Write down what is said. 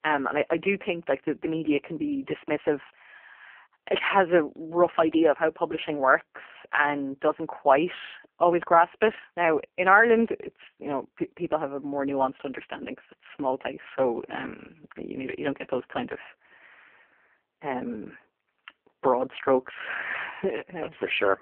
Um, And I I do think like the the media can be dismissive. It has a rough idea of how publishing works and doesn't quite always grasp it. Now in Ireland, it's you know people have a more nuanced understanding because it's a small place, so Mm. um, you need you don't get those kind of um. Broad strokes. That's for sure.